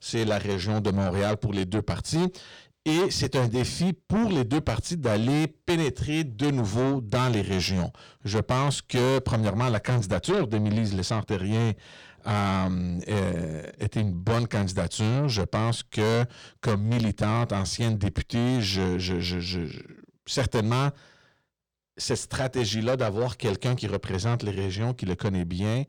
c'est la région de Montréal pour les deux parties. Et c'est un défi pour les deux parties d'aller pénétrer de nouveau dans les régions. Je pense que, premièrement, la candidature d'Émilie Le a euh, euh, était une bonne candidature. Je pense que, comme militante, ancienne députée, je, je, je, je, je, certainement, cette stratégie-là d'avoir quelqu'un qui représente les régions, qui le connaît bien,